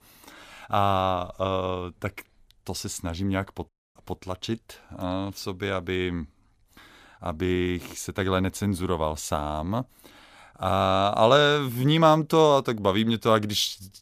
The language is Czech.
A tak to se snažím nějak potla, potlačit v sobě, aby abych se takhle necenzuroval sám. A, ale vnímám to a tak baví mě to. A když